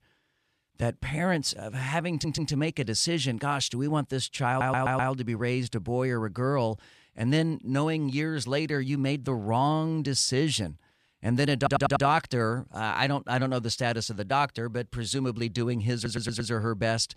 that parents of having to make a decision, gosh, do we want this child to be raised a boy or a girl? And then knowing years later, you made the wrong decision. And then a doctor, uh, I don't, I don't know the status of the doctor, but presumably doing his or her best